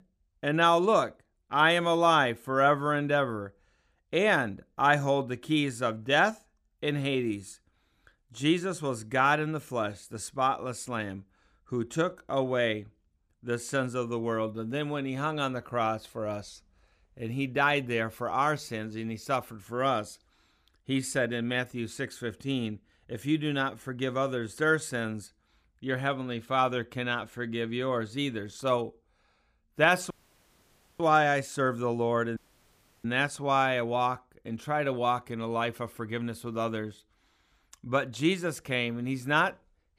and now look i am alive forever and ever and i hold the keys of death and hades jesus was god in the flesh the spotless lamb who took away the sins of the world and then when he hung on the cross for us and he died there for our sins and he suffered for us he said in matthew 6 15 if you do not forgive others their sins your heavenly father cannot forgive yours either so that's why i serve the lord and that's why i walk and try to walk in a life of forgiveness with others but jesus came and he's not